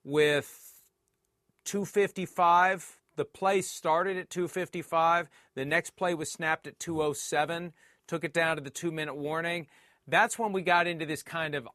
with 255, the play started at 255, the next play was snapped at 207, took it down to the two minute warning. That's when we got into this kind of